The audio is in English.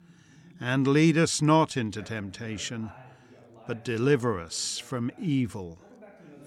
And lead us not into temptation, but deliver us from evil.